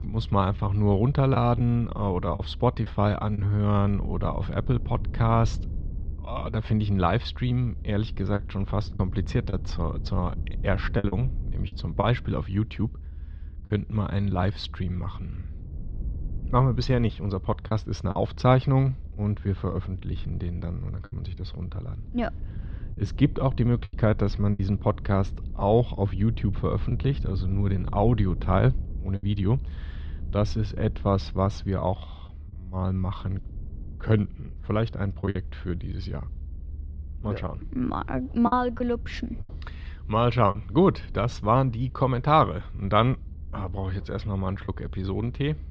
muss man einfach nur runterladen oder auf Spotify anhören oder auf Apple Podcast. Oh, da finde ich einen Livestream, ehrlich gesagt, schon fast komplizierter zur, zur Erstellung. Nämlich zum Beispiel auf YouTube könnten wir einen Livestream machen. Machen wir bisher nicht. Unser Podcast ist eine Aufzeichnung und wir veröffentlichen den dann und dann kann man sich das runterladen. Ja. Es gibt auch die Möglichkeit, dass man diesen Podcast auch auf YouTube veröffentlicht, also nur den Audioteil, ohne Video. Das ist etwas, was wir auch mal machen können. Könnten vielleicht ein Projekt für dieses Jahr. Mal schauen. Mal, mal gelübschen. Mal schauen. Gut, das waren die Kommentare. Und dann ah, brauche ich jetzt erstmal mal einen Schluck Episodentee.